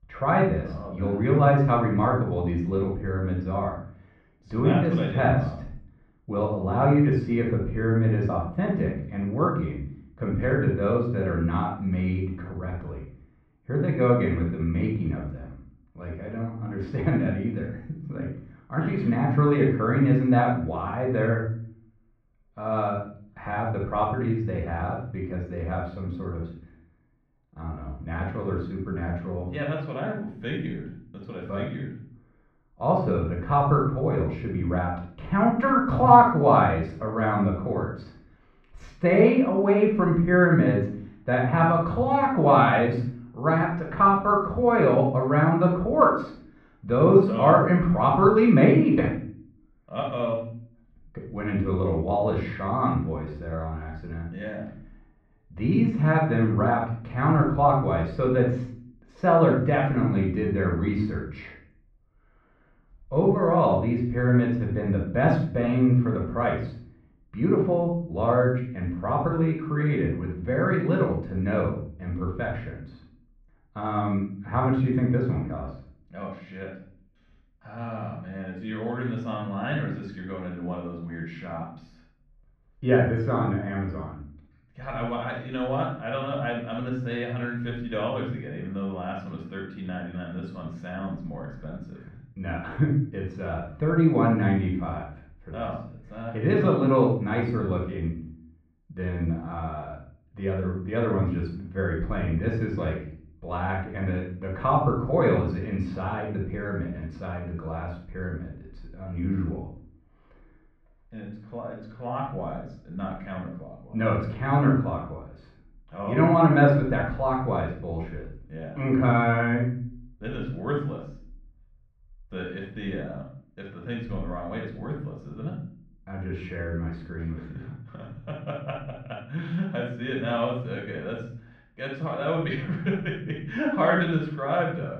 Try this; oh, you'll realize how remarkable these little pyramids are. So Doing this test wrong. will allow you to see if a pyramid is authentic and working compared to those that are not made correctly. Here they go again with the making of them. Like I don't understand that either. It's like, aren't Mm-mm. these naturally occurring? Isn't that why they're uh, have the properties they have because they have some sort of I don't know, natural or supernatural. Yeah, that's what I figured. That's what I but figured. Also, the copper coil should be wrapped counterclockwise around the courts. Stay away from pyramids that have a clockwise wrapped copper coil around the courts. Those oh. are improperly made. Uh-oh. Went into a little Wallace Shawn voice there on accident. Yeah. These have them wrapped counterclockwise so that seller definitely did their research. Overall, these pyramids have been the best bang for the price. Beautiful, large, and properly created with very little to no imperfections. Um, how much do you think this one costs? Oh, shit. Oh, man. Is you're ordering this online or is this you're going into one of those weird shops? Yeah, this is on Amazon. God, I, I you know what? I don't know. I'm I'm gonna say 150 dollars again, even though the last one was 13.99. This one sounds more expensive. No, it's uh, 31.95 for this. Oh, it's, uh, it is a little what? nicer looking than uh, the other. The other one's just very plain. This is like black, and the the copper coil is inside the pyramid, inside the glass pyramid. It's unusual. And it's cl- it's clockwise not counterclockwise. No, it's counterclockwise. Oh, you don't okay. want to mess with that clockwise bullshit. Yeah. Okay. Then it's worthless. The if the uh if the thing's going the wrong way, it's worthless, isn't it? I just shared my screen with you. I see it now. Okay, that's, that's that would be really hard to describe,